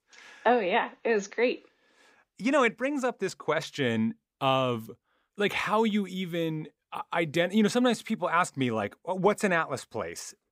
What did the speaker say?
Oh yeah, it was great. You know, it brings up this question of like how you even identify. You know, sometimes people ask me like, what's an Atlas place,